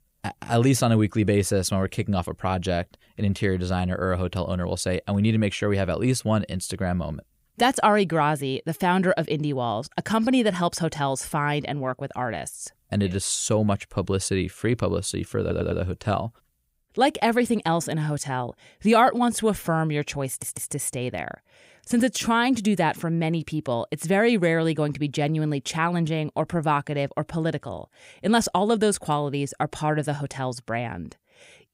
at least on a weekly basis when we're kicking off a project, an interior designer or a hotel owner will say, and we need to make sure we have at least one Instagram moment. That's Ari Grazi, the founder of Indie Walls, a company that helps hotels find and work with artists. And it is so much publicity, free publicity for the hotel. Like everything else in a hotel, the art wants to affirm your choice to stay there. Since it's trying to do that for many people, it's very rarely going to be genuinely challenging or provocative or political, unless all of those qualities are part of the hotel's brand.